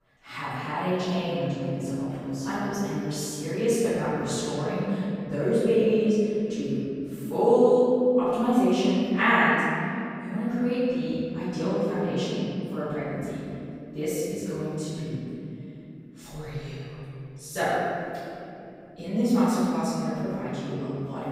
have had HA and are dealing with suboptimal cycles and you're serious about restoring those babies to full optimization and you want to create the ideal foundation for a pregnancy. This is going to be for you. So, in this masterclass, I'm going to provide you a lot of